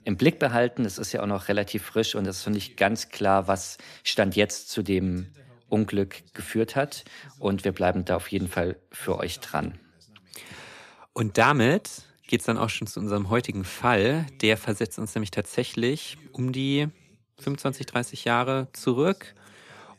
im Blick behalten. Es ist ja auch noch relativ frisch und es ist noch nicht ganz klar, was stand jetzt zu dem. Unglück geführt hat und wir bleiben da auf jeden Fall für euch dran. Und damit geht es dann auch schon zu unserem heutigen Fall. Der versetzt uns nämlich tatsächlich um die 25, 30 Jahre zurück